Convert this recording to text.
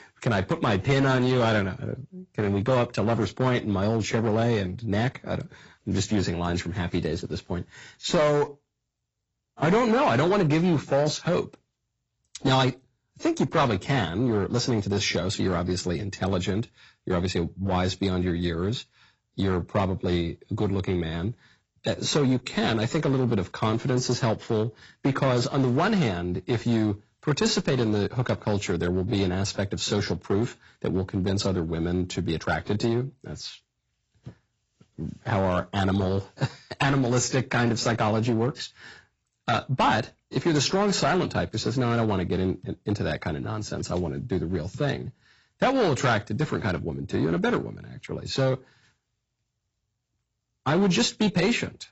I, can I put my pin on you? I don't know. I don't, can we go up to lover's point and my old Chevrolet and neck? I don't, I'm just using lines from happy days at this point. So I don't know. I don't want to give you false hope now i think you probably can you're listening to this show so you're obviously intelligent you're obviously wise beyond your years you're probably a good looking man uh, so you can i think a little bit of confidence is helpful because on the one hand if you participate in the hookup culture there will be an aspect of social proof that will convince other women to be attracted to you that's how our animal animalistic kind of psychology works uh, but if you're the strong silent type who says, no, I don't want to get in, in, into that kind of nonsense. I want to do the real thing. That will attract a different kind of woman to you and a better woman actually. So I would just be patient.